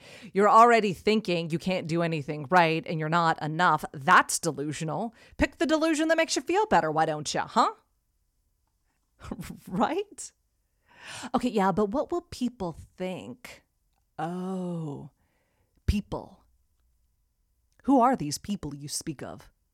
you're already thinking you can't do anything right and you're not enough that's delusional pick the delusion that makes you feel better why don't you huh right okay yeah but what will people think oh people who are these people you speak of?